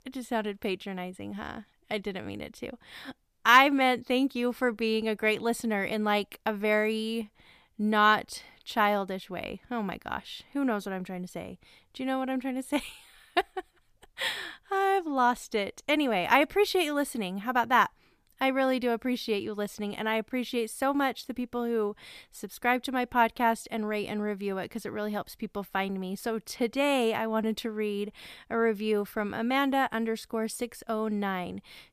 It just sounded patronizing, huh? I didn't mean it to. I meant thank you for being a great listener in like a very not childish way. Oh my gosh, who knows what I'm trying to say? Do you know what I'm trying to say? I've lost it. Anyway, I appreciate you listening. How about that? i really do appreciate you listening and i appreciate so much the people who subscribe to my podcast and rate and review it because it really helps people find me so today i wanted to read a review from amanda underscore 609